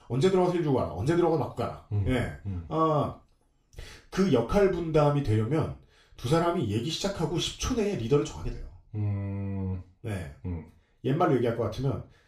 언제 들어가서 일주가라 언제 들어가서 바꾸가라. 음. 예. 음. 아그 역할 분담이 되려면 두 사람이 얘기 시작하고 10초 내에 리더를 정하게 돼요. 음. 네, 음. 옛말로 얘기할 것 같으면